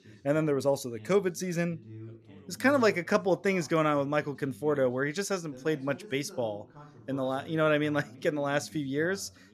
and then there was also the COVID season. There's kind of like a couple of things going on with Michael Conforto where he just hasn't played much baseball in the last, you know what I mean, like in the last few years.